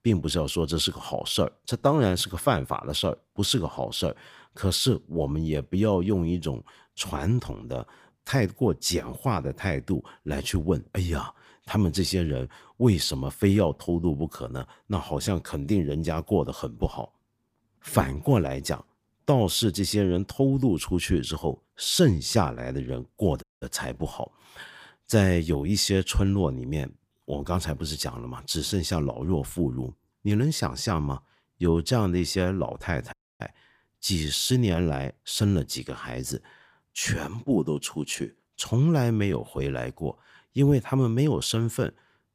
并不是要说这是个好事儿，这当然是个犯法的事儿，不是个好事儿。可是我们也不要用一种传统的。太过简化的态度来去问，哎呀，他们这些人为什么非要偷渡不可呢？那好像肯定人家过得很不好。反过来讲，倒是这些人偷渡出去之后，剩下来的人过得才不好。在有一些村落里面，我刚才不是讲了吗？只剩下老弱妇孺，你能想象吗？有这样的一些老太太，几十年来生了几个孩子，全部都出去。从来没有回来过，因为他们没有身份